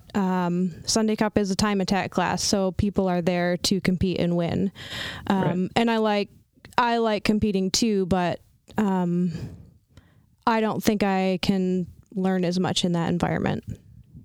um, Sunday Cup is a time attack class. So people are there to compete and win. Um, right. And I like I like competing too, but um, I don't think I can learn as much in that environment.